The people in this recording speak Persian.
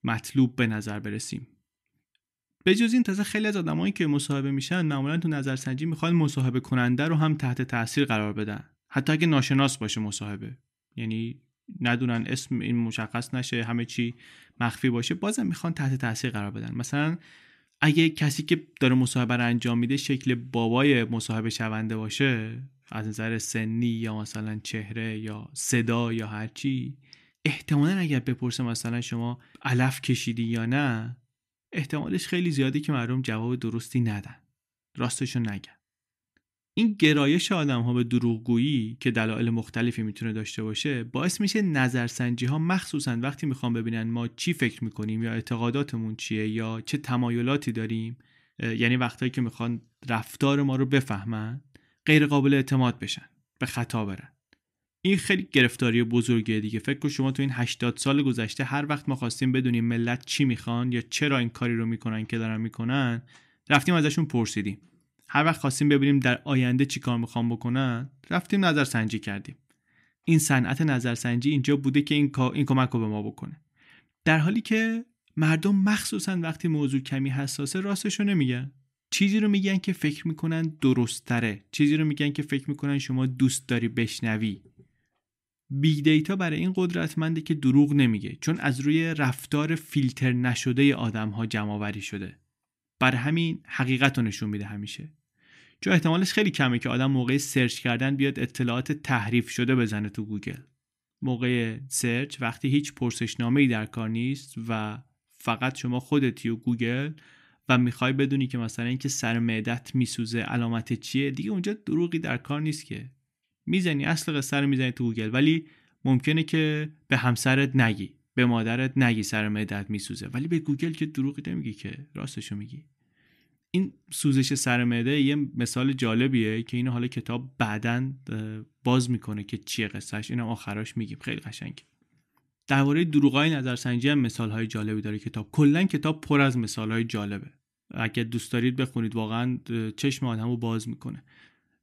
مطلوب به نظر برسیم به جز این تازه خیلی از آدمایی که مصاحبه میشن معمولا تو نظرسنجی میخوان مصاحبه کننده رو هم تحت تاثیر قرار بدن حتی اگه ناشناس باشه مصاحبه یعنی ندونن اسم این مشخص نشه همه چی مخفی باشه بازم میخوان تحت تاثیر قرار بدن مثلا اگه کسی که داره مصاحبه رو انجام میده شکل بابای مصاحبه شونده باشه از نظر سنی یا مثلا چهره یا صدا یا هر چی احتمالا اگر بپرسه مثلا شما علف کشیدی یا نه احتمالش خیلی زیادی که مردم جواب درستی ندن راستشو نگن این گرایش آدم ها به دروغگویی که دلایل مختلفی میتونه داشته باشه باعث میشه نظرسنجی ها مخصوصا وقتی میخوام ببینن ما چی فکر میکنیم یا اعتقاداتمون چیه یا چه تمایلاتی داریم یعنی وقتهایی که میخوان رفتار ما رو بفهمن غیر قابل اعتماد بشن به خطا برن این خیلی گرفتاری و بزرگی دیگه فکر کن شما تو این 80 سال گذشته هر وقت ما خواستیم بدونیم ملت چی میخوان یا چرا این کاری رو میکنن که دارن میکنن رفتیم ازشون پرسیدیم هر وقت خواستیم ببینیم در آینده چی کار میخوام بکنن رفتیم نظر سنجی کردیم این صنعت نظر سنجی اینجا بوده که این, کا... این کمک رو به ما بکنه در حالی که مردم مخصوصا وقتی موضوع کمی حساسه راستشو نمیگن چیزی رو میگن که فکر میکنن درستره چیزی رو میگن که فکر میکنن شما دوست داری بشنوی بی دیتا ای برای این قدرتمنده که دروغ نمیگه چون از روی رفتار فیلتر نشده آدم ها شده بر همین حقیقت رو نشون میده همیشه چون احتمالش خیلی کمه که آدم موقع سرچ کردن بیاد اطلاعات تحریف شده بزنه تو گوگل موقع سرچ وقتی هیچ پرسشنامه ای در کار نیست و فقط شما خودتی و گوگل و میخوای بدونی که مثلا اینکه سر معدت میسوزه علامت چیه دیگه اونجا دروغی در کار نیست که میزنی اصل قصه رو میزنی تو گوگل ولی ممکنه که به همسرت نگی به مادرت نگی سر معدت میسوزه ولی به گوگل که دروغی نمیگی که راستشو میگی این سوزش سر یه مثال جالبیه که اینو حالا کتاب بعدا باز میکنه که چیه قصهش اینم آخراش میگیم خیلی قشنگه درباره دروغای نظرسنجی هم های جالبی داره کتاب کلا کتاب پر از های جالبه اگه دوست دارید بخونید واقعا چشم آدمو باز میکنه